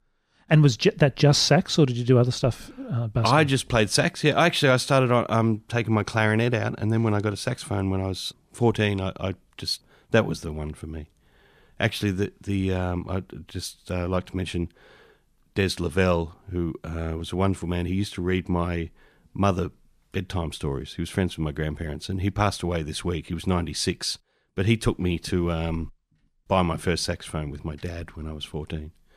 and was j- that just sax, or did you do other stuff? Uh, I just played sax. Yeah, actually, I started on um, taking my clarinet out, and then when I got a saxophone when I was fourteen, I, I just that was the one for me. Actually, the the um, I just uh, like to mention Des Lavelle, who uh, was a wonderful man. He used to read my mother bedtime stories. He was friends with my grandparents, and he passed away this week. He was ninety six, but he took me to um, buy my first saxophone with my dad when I was fourteen.